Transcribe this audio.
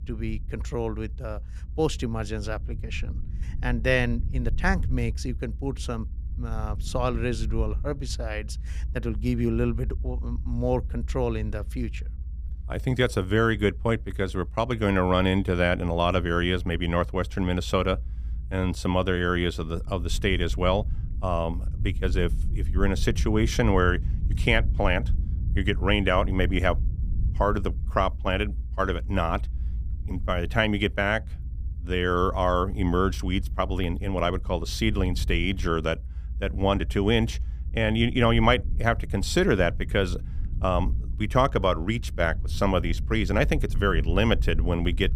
to be controlled with the post emergence application and then in the tank mix you can put some uh, soil residual herbicides that will give you a little bit more control in the future i think that's a very good point because we're probably going to run into that in a lot of areas maybe northwestern minnesota and some other areas of the of the state as well um, because if if you're in a situation where you can't plant you get rained out you maybe have part of the crop planted part of it not and by the time you get back there are emerged weeds probably in, in what i would call the seedling stage or that that one to two inch, and you you know you might have to consider that because um, we talk about reach back with some of these prees, and I think it's very limited when we get